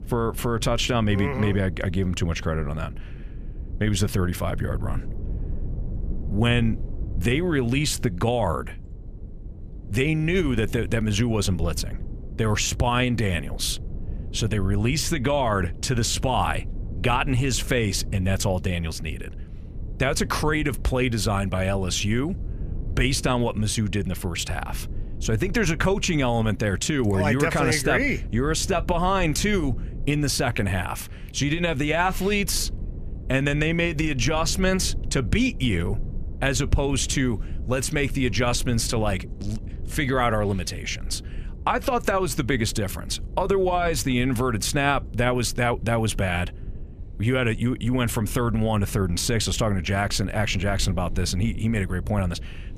for, for a touchdown? Maybe mm-hmm. maybe I, I gave him too much credit on that. Maybe it was a 35-yard run. When they released the guard, they knew that the, that Mizzou wasn't blitzing. They were spying Daniels. So they released the guard to the spy, got in his face, and that's all Daniels needed. That's a creative play design by LSU based on what Mizzou did in the first half. So I think there's a coaching element there too, where well, you, were step, you were kind of you're a step behind too in the second half. So you didn't have the athletes, and then they made the adjustments to beat you, as opposed to let's make the adjustments to like l- figure out our limitations. I thought that was the biggest difference. Otherwise, the inverted snap that was that that was bad. You had a you, you went from third and one to third and six. I was talking to Jackson Action Jackson about this, and he he made a great point on this.